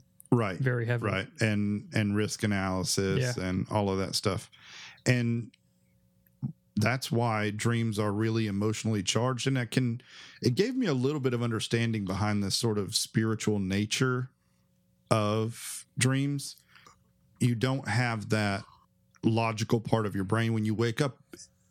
Right. Very heavy. Right. And and risk analysis yeah. and all of that stuff and that's why dreams are really emotionally charged and that can it gave me a little bit of understanding behind this sort of spiritual nature of dreams you don't have that logical part of your brain when you wake up